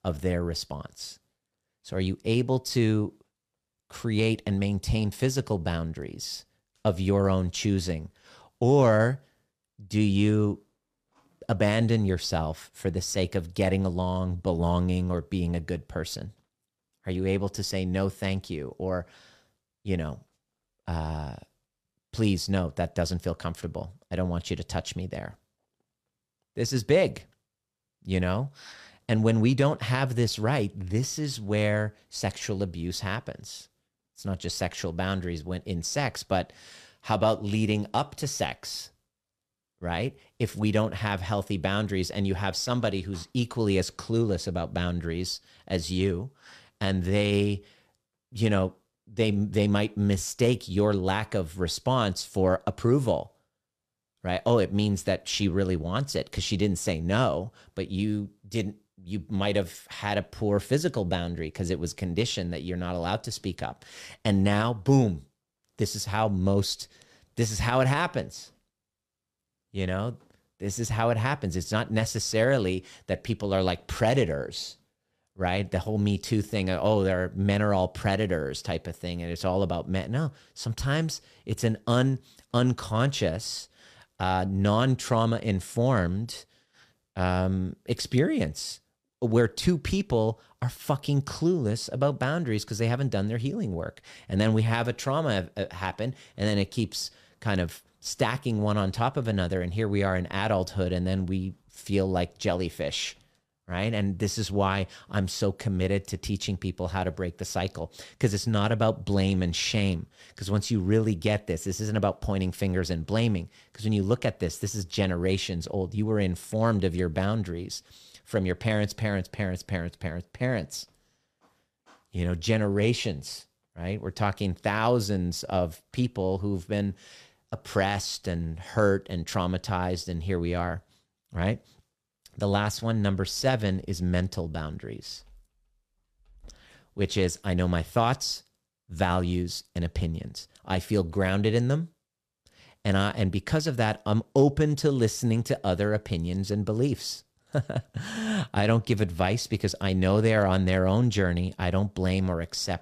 of their response so are you able to Create and maintain physical boundaries of your own choosing? Or do you abandon yourself for the sake of getting along, belonging, or being a good person? Are you able to say, no, thank you, or, you know, uh, please, no, that doesn't feel comfortable. I don't want you to touch me there. This is big, you know? And when we don't have this right, this is where sexual abuse happens it's not just sexual boundaries when in sex but how about leading up to sex right if we don't have healthy boundaries and you have somebody who's equally as clueless about boundaries as you and they you know they they might mistake your lack of response for approval right oh it means that she really wants it cuz she didn't say no but you didn't you might have had a poor physical boundary because it was conditioned that you're not allowed to speak up. And now, boom, this is how most, this is how it happens. You know, this is how it happens. It's not necessarily that people are like predators, right? The whole me too thing, oh, they're, men are all predators type of thing, and it's all about men. No, sometimes it's an un, unconscious, uh, non trauma informed um, experience. Where two people are fucking clueless about boundaries because they haven't done their healing work. And then we have a trauma v- happen and then it keeps kind of stacking one on top of another. And here we are in adulthood and then we feel like jellyfish, right? And this is why I'm so committed to teaching people how to break the cycle because it's not about blame and shame. Because once you really get this, this isn't about pointing fingers and blaming. Because when you look at this, this is generations old. You were informed of your boundaries. From your parents, parents, parents, parents, parents, parents, you know, generations, right? We're talking thousands of people who've been oppressed and hurt and traumatized, and here we are, right? The last one, number seven, is mental boundaries, which is I know my thoughts, values, and opinions. I feel grounded in them. And I and because of that, I'm open to listening to other opinions and beliefs. I don't give advice because I know they are on their own journey. I don't blame or